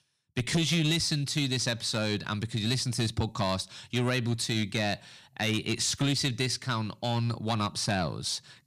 because you listen to this episode and because you listen to this podcast you're able to get a exclusive discount on oneup sales